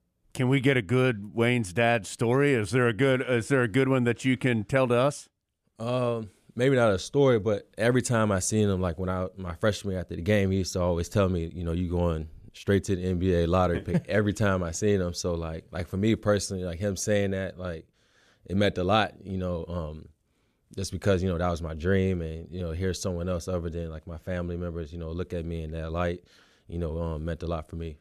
can we get a good Wayne's dad story is there a good is there a good one that you can tell to us um uh, Maybe not a story, but every time I seen him, like when I my freshman year after the game, he used to always tell me, you know, you going straight to the NBA lottery pick every time I seen him. So like like for me personally, like him saying that, like, it meant a lot, you know, um, just because, you know, that was my dream and, you know, here's someone else other than like my family members, you know, look at me in that light, you know, um, meant a lot for me,